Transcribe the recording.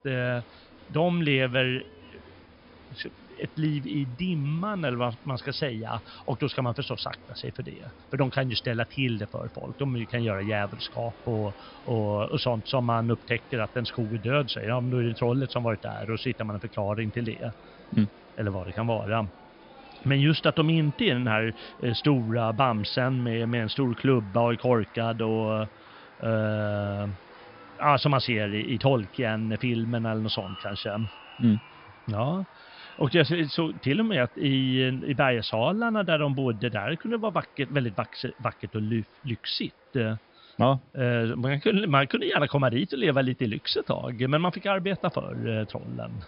eh, de lever ett liv i dimman eller vad man ska säga. Och då ska man förstås sakta sig för det. För de kan ju ställa till det för folk. De kan göra jävelskap och, och, och sånt som man upptäcker att en sko är död säger. Ja, men då är det trollet som varit där. Och sitter man en förklaring till det. Mm. Eller vad det kan vara. Men just att de inte är den här eh, stora bamsen med, med en stor klubba och är korkad. Och, eh, som alltså man ser i, i tolken, filmerna eller något sånt kanske. Mm. Ja, och jag såg till och med att i, i bergasalarna där de bodde, där kunde det vara vackert, väldigt vackert och lyf, lyxigt. Ja. Man, kunde, man kunde gärna komma dit och leva lite i lyx ett tag, men man fick arbeta för trollen,